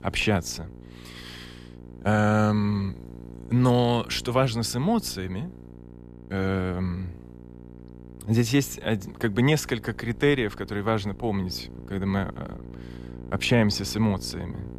общаться. Эм, но, что важно с эмоциями, Здесь есть один, как бы несколько критериев, которые важно помнить, когда мы общаемся с эмоциями